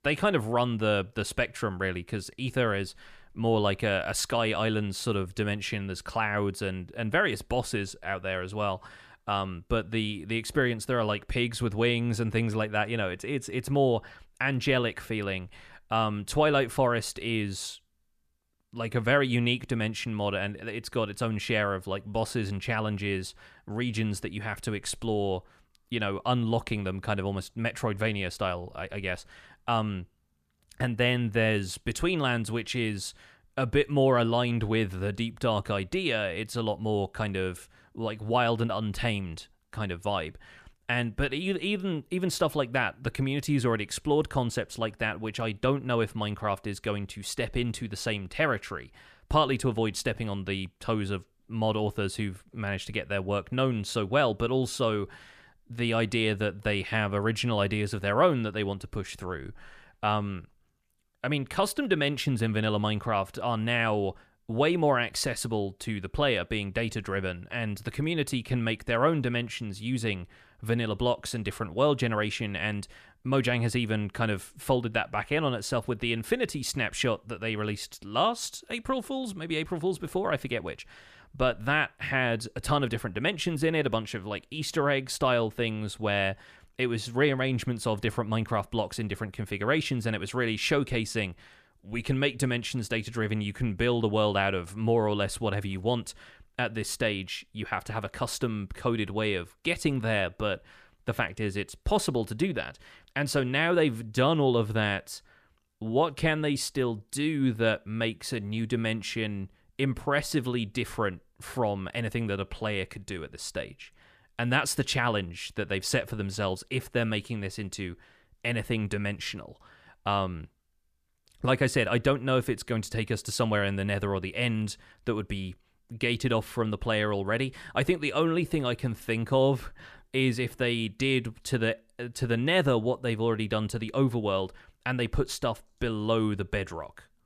they kind of run the, the spectrum really cuz ether is more like a, a sky island sort of dimension there's clouds and and various bosses out there as well um, but the the experience there are like pigs with wings and things like that. You know, it's it's it's more angelic feeling. Um, Twilight Forest is like a very unique dimension mod, and it's got its own share of like bosses and challenges, regions that you have to explore. You know, unlocking them kind of almost Metroidvania style, I, I guess. Um, and then there's Between Lands, which is a bit more aligned with the deep dark idea. It's a lot more kind of like wild and untamed kind of vibe and but even even stuff like that the community has already explored concepts like that which i don't know if minecraft is going to step into the same territory partly to avoid stepping on the toes of mod authors who've managed to get their work known so well but also the idea that they have original ideas of their own that they want to push through um i mean custom dimensions in vanilla minecraft are now way more accessible to the player being data driven and the community can make their own dimensions using vanilla blocks and different world generation and Mojang has even kind of folded that back in on itself with the infinity snapshot that they released last April fools maybe April fools before I forget which but that had a ton of different dimensions in it a bunch of like easter egg style things where it was rearrangements of different minecraft blocks in different configurations and it was really showcasing we can make dimensions data driven. You can build a world out of more or less whatever you want at this stage. You have to have a custom coded way of getting there. But the fact is, it's possible to do that. And so now they've done all of that. What can they still do that makes a new dimension impressively different from anything that a player could do at this stage? And that's the challenge that they've set for themselves if they're making this into anything dimensional. Um, like I said, I don't know if it's going to take us to somewhere in the Nether or the end that would be gated off from the player already. I think the only thing I can think of is if they did to the to the Nether what they've already done to the Overworld and they put stuff below the bedrock